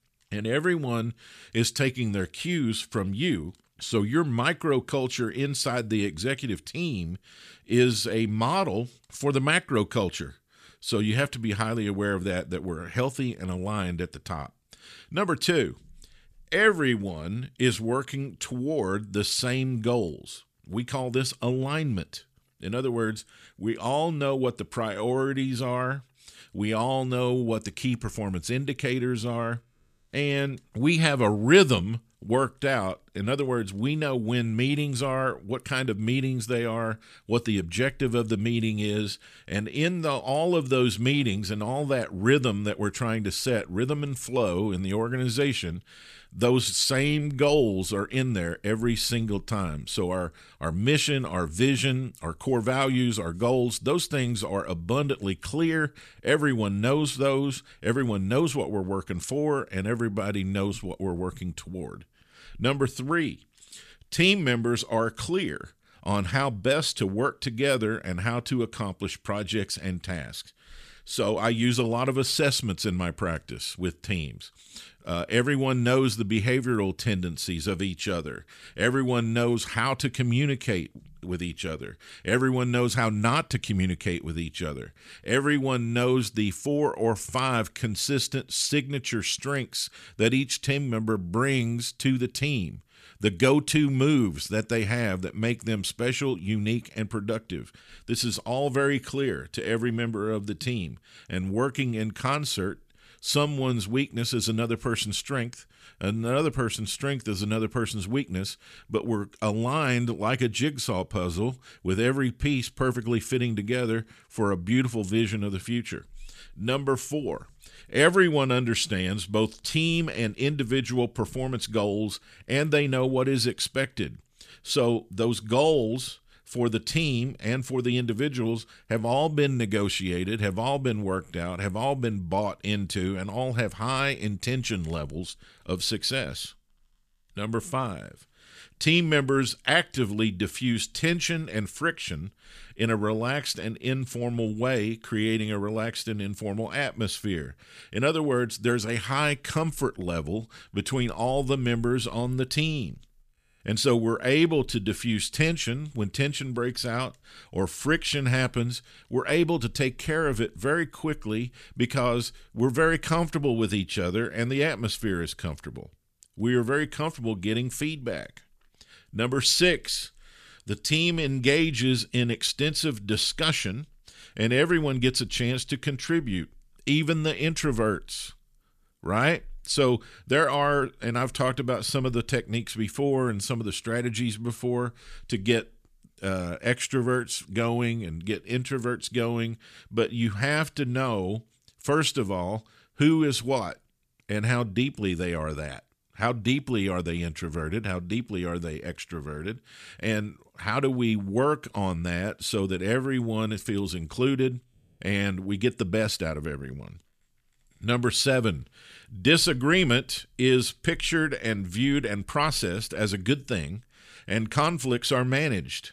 and everyone is taking their cues from you so your microculture inside the executive team is a model for the macroculture so you have to be highly aware of that that we're healthy and aligned at the top number 2 everyone is working toward the same goals we call this alignment in other words we all know what the priorities are we all know what the key performance indicators are and we have a rhythm Worked out. In other words, we know when meetings are, what kind of meetings they are, what the objective of the meeting is. And in the, all of those meetings and all that rhythm that we're trying to set, rhythm and flow in the organization, those same goals are in there every single time. So our, our mission, our vision, our core values, our goals, those things are abundantly clear. Everyone knows those. Everyone knows what we're working for, and everybody knows what we're working toward. Number three, team members are clear on how best to work together and how to accomplish projects and tasks. So I use a lot of assessments in my practice with teams. Uh, everyone knows the behavioral tendencies of each other. Everyone knows how to communicate with each other. Everyone knows how not to communicate with each other. Everyone knows the four or five consistent signature strengths that each team member brings to the team, the go to moves that they have that make them special, unique, and productive. This is all very clear to every member of the team, and working in concert. Someone's weakness is another person's strength, another person's strength is another person's weakness, but we're aligned like a jigsaw puzzle with every piece perfectly fitting together for a beautiful vision of the future. Number four, everyone understands both team and individual performance goals and they know what is expected. So those goals. For the team and for the individuals, have all been negotiated, have all been worked out, have all been bought into, and all have high intention levels of success. Number five, team members actively diffuse tension and friction in a relaxed and informal way, creating a relaxed and informal atmosphere. In other words, there's a high comfort level between all the members on the team. And so we're able to diffuse tension when tension breaks out or friction happens. We're able to take care of it very quickly because we're very comfortable with each other and the atmosphere is comfortable. We are very comfortable getting feedback. Number six, the team engages in extensive discussion and everyone gets a chance to contribute, even the introverts, right? So there are, and I've talked about some of the techniques before and some of the strategies before to get uh, extroverts going and get introverts going. But you have to know, first of all, who is what and how deeply they are that. How deeply are they introverted? How deeply are they extroverted? And how do we work on that so that everyone feels included and we get the best out of everyone? Number seven, disagreement is pictured and viewed and processed as a good thing, and conflicts are managed.